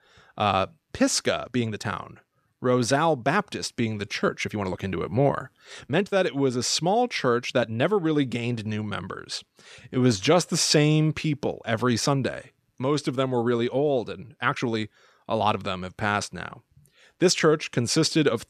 uh, Pisgah being the town, Roselle Baptist being the church, if you want to look into it more, meant that it was a small church that never really gained new members. It was just the same people every Sunday. Most of them were really old, and actually, a lot of them have passed now. This church consisted of